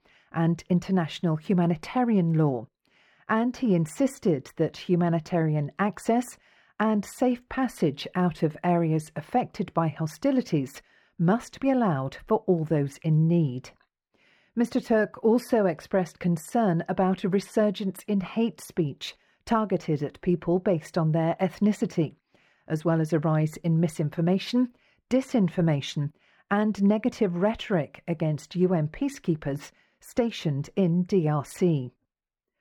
and international humanitarian law, and he insisted that humanitarian access, and safe passage out of areas affected by hostilities must be allowed for all those in need. Mr. Turk also expressed concern about a resurgence in hate speech targeted at people based on their ethnicity, as well as a rise in misinformation, disinformation, and negative rhetoric against UN peacekeepers stationed in DRC.